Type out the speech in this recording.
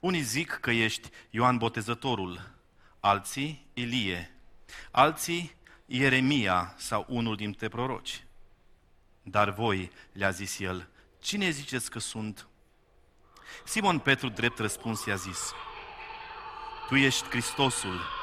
unii zic că ești Ioan Botezătorul, alții Ilie, alții Ieremia sau unul dintre proroci. Dar voi, le-a zis el, cine ziceți că sunt? Simon Petru drept răspuns i-a zis, Tu ești Hristosul,